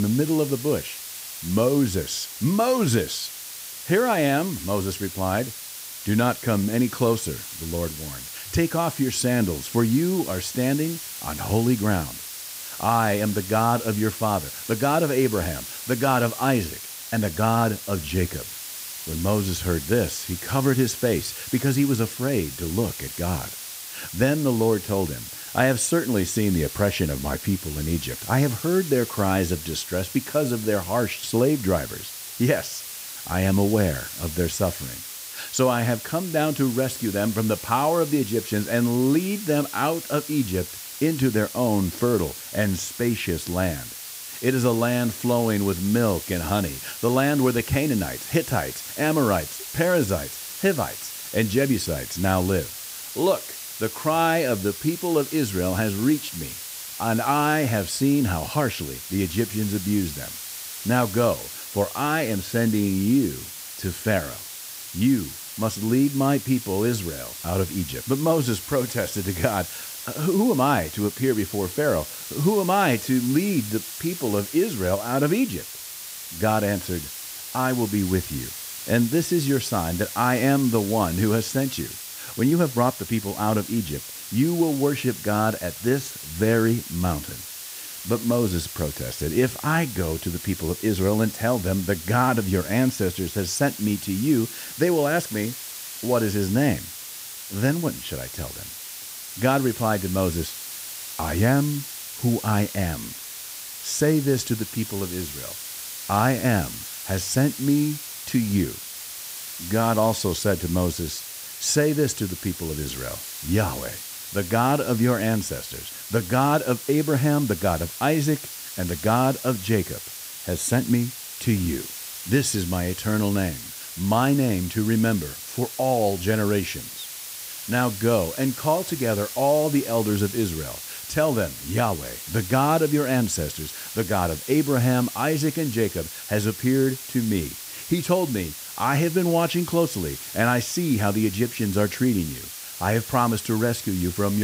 the middle of the bush Moses, Moses! Here I am, Moses replied. Do not come any closer, the Lord warned. Take off your sandals, for you are standing on holy ground. I am the God of your father, the God of Abraham, the God of Isaac, and the God of Jacob. When Moses heard this, he covered his face because he was afraid to look at God. Then the Lord told him, I have certainly seen the oppression of my people in Egypt. I have heard their cries of distress because of their harsh slave drivers. Yes, I am aware of their suffering. So I have come down to rescue them from the power of the Egyptians and lead them out of Egypt into their own fertile and spacious land. It is a land flowing with milk and honey, the land where the Canaanites, Hittites, Amorites, Perizzites, Hivites, and Jebusites now live. Look, the cry of the people of Israel has reached me, and I have seen how harshly the Egyptians abuse them. Now go, for I am sending you to Pharaoh. You must lead my people Israel out of Egypt. But Moses protested to God, Who am I to appear before Pharaoh? Who am I to lead the people of Israel out of Egypt? God answered, I will be with you, and this is your sign that I am the one who has sent you. When you have brought the people out of Egypt, you will worship God at this very mountain. But Moses protested, If I go to the people of Israel and tell them the God of your ancestors has sent me to you, they will ask me, What is his name? Then what should I tell them? God replied to Moses, I am who I am. Say this to the people of Israel. I am has sent me to you. God also said to Moses, Say this to the people of Israel. Yahweh, the God of your ancestors, the God of Abraham, the God of Isaac, and the God of Jacob, has sent me to you. This is my eternal name, my name to remember for all generations. Now go and call together all the elders of Israel. Tell them Yahweh, the God of your ancestors, the God of Abraham, Isaac, and Jacob, has appeared to me. He told me, I have been watching closely, and I see how the Egyptians are treating you. I have promised to rescue you from